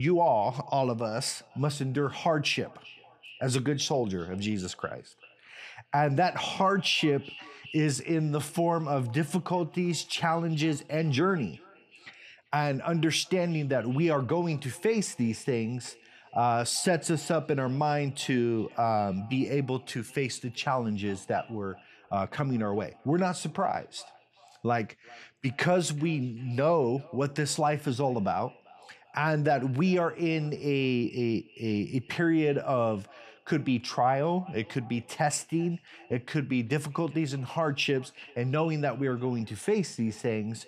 you all, all of us, must endure hardship as a good soldier of Jesus Christ. And that hardship is in the form of difficulties, challenges, and journey. And understanding that we are going to face these things. Uh, sets us up in our mind to um, be able to face the challenges that were uh, coming our way we're not surprised like because we know what this life is all about and that we are in a, a, a, a period of could be trial it could be testing it could be difficulties and hardships and knowing that we are going to face these things